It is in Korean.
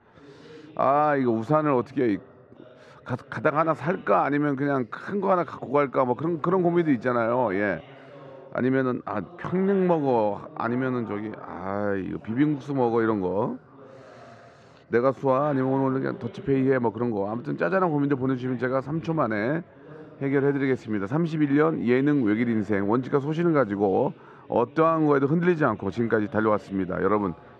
아, 이거 우산을 어떻게, 가, 다가 하나 살까? 아니면 그냥 큰거 하나 갖고 갈까? 뭐 그런, 그런 고민도 있잖아요. 예. 아니면은, 아, 평냉 먹어. 아니면은 저기, 아, 이거 비빔국수 먹어. 이런 거. 내가 수화, 아니면 오늘 그냥 터치페이 해, 뭐 그런 거. 아무튼 짜잔한 고민들 보내주시면 제가 3초 만에 해결해 드리겠습니다. 31년 예능 외길 인생, 원칙과 소신을 가지고 어떠한 거에도 흔들리지 않고 지금까지 달려왔습니다. 여러분,